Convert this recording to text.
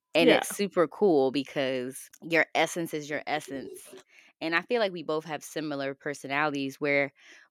and yeah. it's super cool because your essence is your essence and i feel like we both have similar personalities where